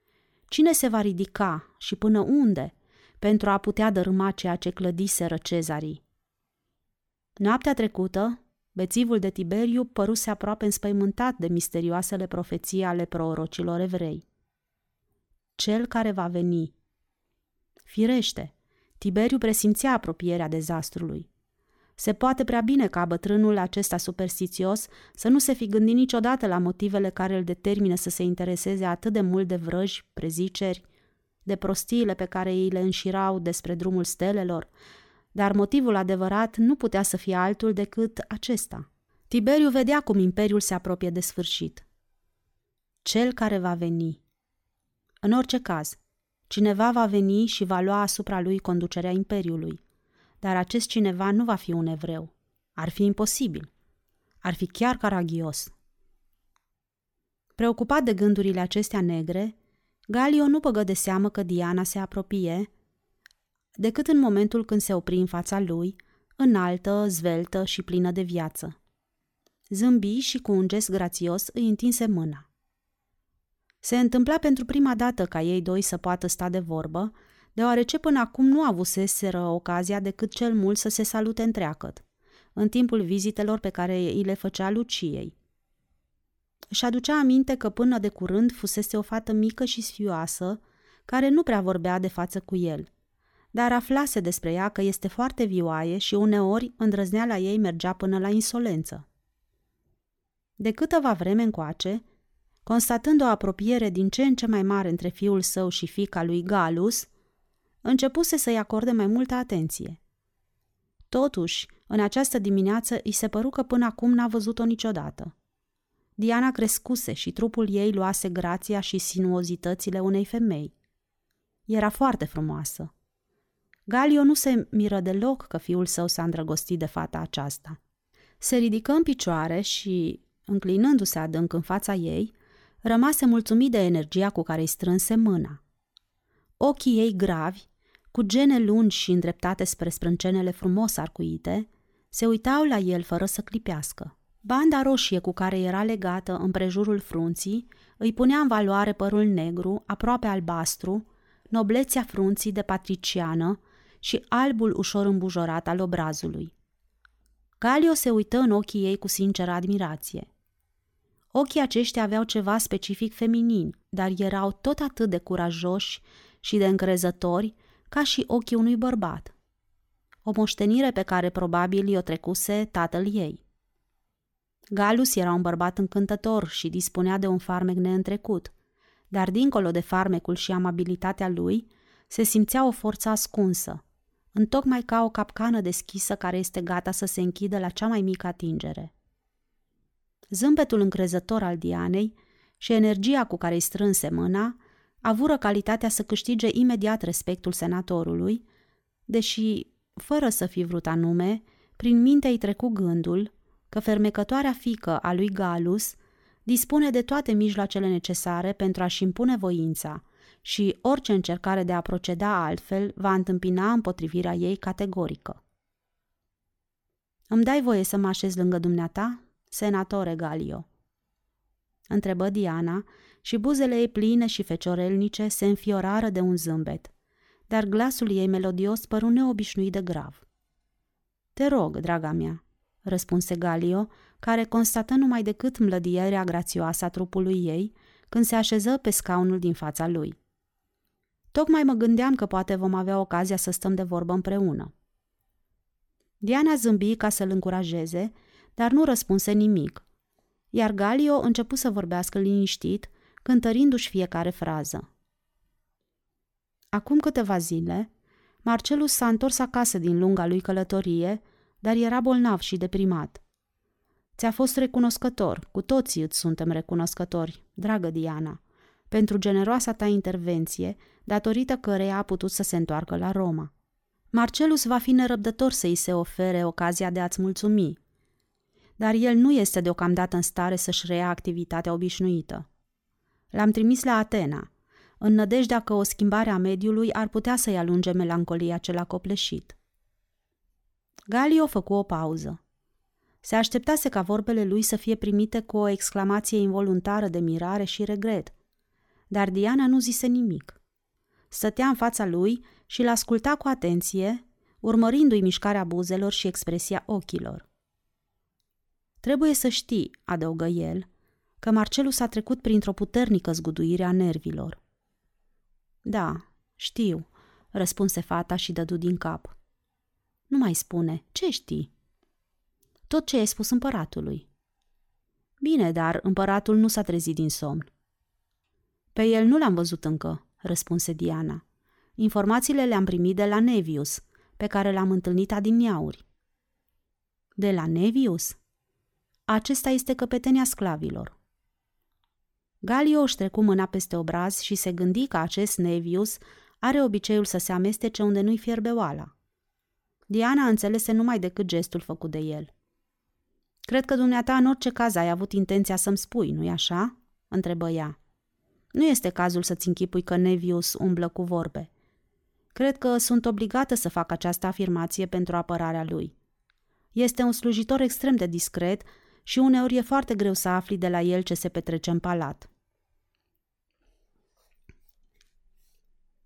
Cine se va ridica și până unde pentru a putea dărâma ceea ce clădiseră cezarii? Noaptea trecută, bețivul de Tiberiu păruse aproape înspăimântat de misterioasele profeții ale prorocilor evrei. Cel care va veni. Firește, Tiberiu presimțea apropierea dezastrului. Se poate prea bine ca bătrânul acesta superstițios să nu se fi gândit niciodată la motivele care îl determină să se intereseze atât de mult de vrăji, preziceri, de prostiile pe care ei le înșirau despre drumul stelelor, dar motivul adevărat nu putea să fie altul decât acesta. Tiberiu vedea cum imperiul se apropie de sfârșit. Cel care va veni. În orice caz, cineva va veni și va lua asupra lui conducerea imperiului dar acest cineva nu va fi un evreu. Ar fi imposibil. Ar fi chiar caragios. Preocupat de gândurile acestea negre, Galio nu păgă de seamă că Diana se apropie decât în momentul când se opri în fața lui, înaltă, zveltă și plină de viață. Zâmbi și cu un gest grațios îi întinse mâna. Se întâmpla pentru prima dată ca ei doi să poată sta de vorbă, deoarece până acum nu avuseseră ocazia decât cel mult să se salute întreagăt, în timpul vizitelor pe care îi le făcea Luciei. Și aducea aminte că până de curând fusese o fată mică și sfioasă, care nu prea vorbea de față cu el, dar aflase despre ea că este foarte vioaie și uneori îndrăznea la ei mergea până la insolență. De câteva vreme încoace, constatând o apropiere din ce în ce mai mare între fiul său și fica lui Galus, începuse să-i acorde mai multă atenție. Totuși, în această dimineață, îi se păru că până acum n-a văzut-o niciodată. Diana crescuse și trupul ei luase grația și sinuozitățile unei femei. Era foarte frumoasă. Galio nu se miră deloc că fiul său s-a îndrăgostit de fata aceasta. Se ridică în picioare și, înclinându-se adânc în fața ei, rămase mulțumit de energia cu care îi strânse mâna. Ochii ei gravi cu gene lungi și îndreptate spre sprâncenele frumos arcuite, se uitau la el fără să clipească. Banda roșie cu care era legată în prejurul frunții îi punea în valoare părul negru, aproape albastru, noblețea frunții de patriciană și albul ușor îmbujorat al obrazului. Calio se uită în ochii ei cu sinceră admirație. Ochii aceștia aveau ceva specific feminin, dar erau tot atât de curajoși și de încrezători ca și ochii unui bărbat. O moștenire pe care probabil i-o trecuse tatăl ei. Galus era un bărbat încântător și dispunea de un farmec neîntrecut, dar dincolo de farmecul și amabilitatea lui, se simțea o forță ascunsă, în tocmai ca o capcană deschisă care este gata să se închidă la cea mai mică atingere. Zâmbetul încrezător al Dianei și energia cu care îi strânse mâna Avură calitatea să câștige imediat respectul senatorului, deși, fără să fi vrut anume, prin minte i trecut gândul că fermecătoarea fică a lui Galus dispune de toate mijloacele necesare pentru a-și impune voința și orice încercare de a proceda altfel va întâmpina împotrivirea ei categorică. Îmi dai voie să mă așez lângă dumneata, senatore Galio?" Întrebă Diana și buzele ei pline și feciorelnice se înfiorară de un zâmbet, dar glasul ei melodios părune neobișnuit de grav. Te rog, draga mea, răspunse Galio, care constată numai decât mlădierea grațioasă a trupului ei când se așeză pe scaunul din fața lui. Tocmai mă gândeam că poate vom avea ocazia să stăm de vorbă împreună. Diana zâmbi ca să-l încurajeze, dar nu răspunse nimic, iar Galio a început să vorbească liniștit, cântărindu-și fiecare frază. Acum câteva zile, Marcelus s-a întors acasă din lunga lui călătorie, dar era bolnav și deprimat. Ți-a fost recunoscător, cu toții îți suntem recunoscători, dragă Diana, pentru generoasa ta intervenție, datorită căreia a putut să se întoarcă la Roma. Marcelus va fi nerăbdător să-i se ofere ocazia de a-ți mulțumi, dar el nu este deocamdată în stare să-și reia activitatea obișnuită. L-am trimis la Atena, în nădejdea că o schimbare a mediului ar putea să-i alunge melancolia cel acopleșit. Galio făcu o pauză. Se așteptase ca vorbele lui să fie primite cu o exclamație involuntară de mirare și regret, dar Diana nu zise nimic. Stătea în fața lui și l-asculta cu atenție, urmărindu-i mișcarea buzelor și expresia ochilor. Trebuie să știi, adăugă el, că Marcelus a trecut printr-o puternică zguduire a nervilor. Da, știu, răspunse fata și dădu din cap. Nu mai spune, ce știi? Tot ce ai spus împăratului. Bine, dar împăratul nu s-a trezit din somn. Pe el nu l-am văzut încă, răspunse Diana. Informațiile le-am primit de la Nevius, pe care l-am întâlnit adineauri. De la Nevius? Acesta este căpetenia sclavilor. Galio își trecu mâna peste obraz și se gândi că acest nevius are obiceiul să se amestece unde nu-i fierbe oala. Diana a înțelese numai decât gestul făcut de el. Cred că dumneata în orice caz ai avut intenția să-mi spui, nu-i așa?" întrebă ea. Nu este cazul să-ți închipui că nevius umblă cu vorbe. Cred că sunt obligată să fac această afirmație pentru apărarea lui. Este un slujitor extrem de discret și uneori e foarte greu să afli de la el ce se petrece în palat.